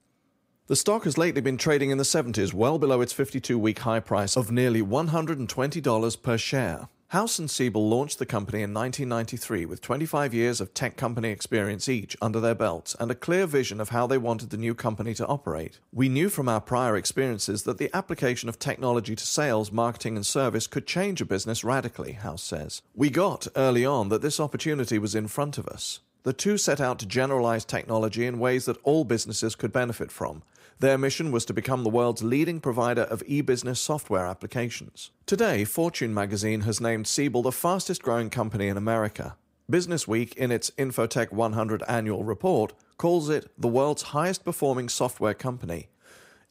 The stock has lately been trading in the 70s, well below its 52-week high price of nearly $120 per share. House and Siebel launched the company in 1993 with 25 years of tech company experience each under their belts and a clear vision of how they wanted the new company to operate. We knew from our prior experiences that the application of technology to sales, marketing, and service could change a business radically, House says. We got early on that this opportunity was in front of us. The two set out to generalize technology in ways that all businesses could benefit from. Their mission was to become the world's leading provider of e business software applications. Today, Fortune magazine has named Siebel the fastest growing company in America. Businessweek, in its Infotech 100 annual report, calls it the world's highest performing software company.